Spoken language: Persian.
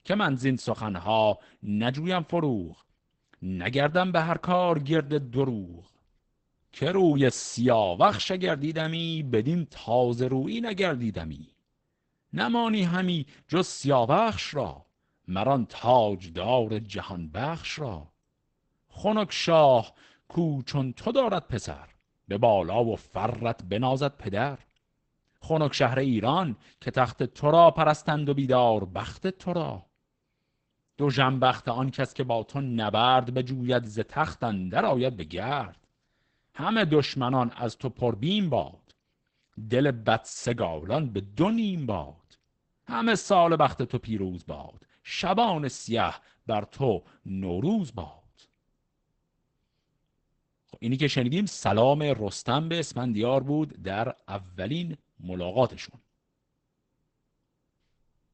که من زین سخنها نجویم فروغ نگردم به هر کار گرد دروغ که روی اگر گردیدمی بدین تازه روی نگردیدمی نمانی همی جز سیاوخش را مران تاج دار جهان بخش را خنک شاه کو چون تو دارد پسر به بالا و فرت بنازد پدر خنک شهر ایران که تخت تو را پرستند و بیدار بخت تو را دو جنبخت آن کس که با تو نبرد به جویت ز تختن درآید آید به گرد همه دشمنان از تو بیم باد دل بدسگالان به دونیم باد همه سال بخت تو پیروز باد شبان سیاه بر تو نوروز باد خو اینی که شنیدیم سلام رستم به اسپندیار بود در اولین ملاقاتشون